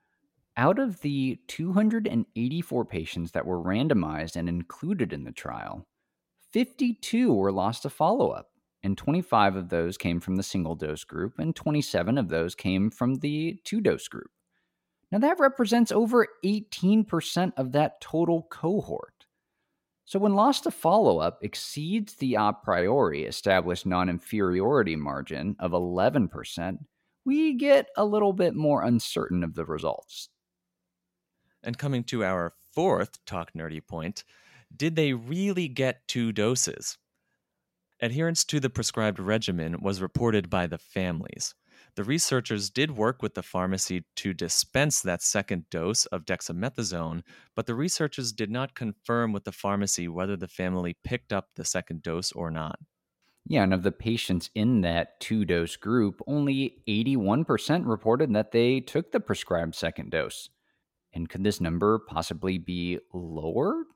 Out of the 284 patients that were randomized and included in the trial, 52 were lost to follow-up, and 25 of those came from the single dose group and 27 of those came from the two dose group. Now that represents over 18% of that total cohort. So when lost to follow-up exceeds the a priori established non-inferiority margin of 11%, we get a little bit more uncertain of the results. And coming to our fourth talk nerdy point, did they really get two doses? Adherence to the prescribed regimen was reported by the families. The researchers did work with the pharmacy to dispense that second dose of dexamethasone, but the researchers did not confirm with the pharmacy whether the family picked up the second dose or not. Yeah, and of the patients in that two dose group, only 81% reported that they took the prescribed second dose. And could this number possibly be lower